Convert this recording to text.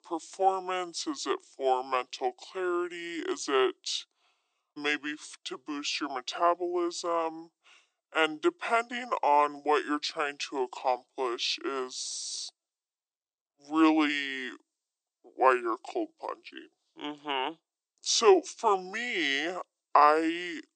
performance is it for mental clarity is it maybe f- to boost your metabolism and depending on what you're trying to accomplish is really why you're cold plunging mm-hmm. so for me i